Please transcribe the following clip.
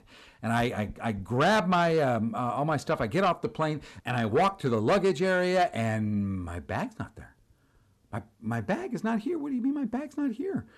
and i, I, I grab my, um, uh, all my stuff i get off the plane and i walk to the luggage area and my bag's not there my, my bag is not here what do you mean my bag's not here